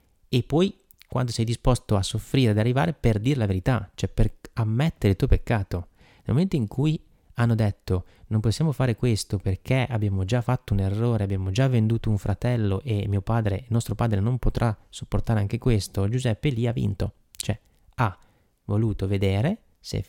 e poi quando sei disposto a soffrire ad arrivare per dire la verità cioè per ammettere il tuo peccato nel momento in cui hanno detto non possiamo fare questo perché abbiamo già fatto un errore abbiamo già venduto un fratello e mio padre, nostro padre non potrà sopportare anche questo Giuseppe lì ha vinto cioè ha voluto vedere se